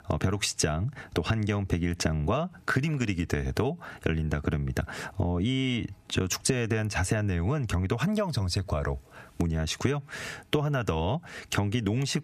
벼룩시장또 환경 백일장과 그림 그리기 대회도 열린다 그럽니다. 어, 이저 축제에 대한 자세한 내용은 경기도 환경정책과로 문의하시고요. 또 하나 더 경기